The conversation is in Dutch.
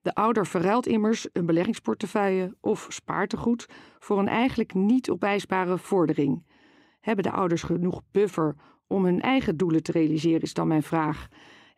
De ouder verruilt immers een beleggingsportefeuille of spaartegoed voor een eigenlijk niet opwijsbare vordering. Hebben de ouders genoeg buffer om hun eigen doelen te realiseren, is dan mijn vraag.